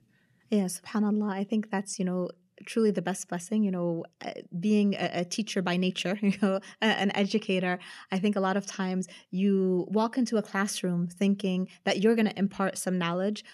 yes yeah, subhanallah i think that's you know truly the best blessing you know being a teacher by nature you know an educator i think a lot of times you walk into a classroom thinking that you're going to impart some knowledge